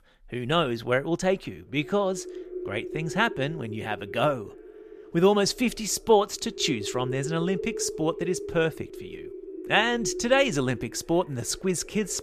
Who knows where it will take you, because great things happen when you have a go. With almost 50 sports to choose from, there's an Olympic sport that is perfect for you. And today's Olympic sport in the Squiz Kids